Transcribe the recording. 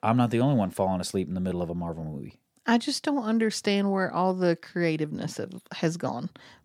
i'm not the only one falling asleep in the middle of a marvel movie i just don't understand where all the creativeness has gone